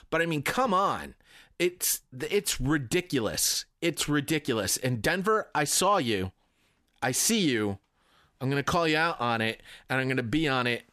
but I mean come on it's it's ridiculous it's ridiculous and Denver I saw you I see you I'm gonna call you out on it and I'm gonna be on it